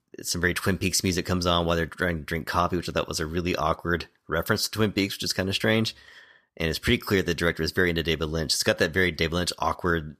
some very Twin Peaks music comes on while they're trying to drink coffee, which I thought was a really awkward reference to Twin Peaks, which is kind of strange. And it's pretty clear the director is very into David Lynch. It's got that very David Lynch awkward,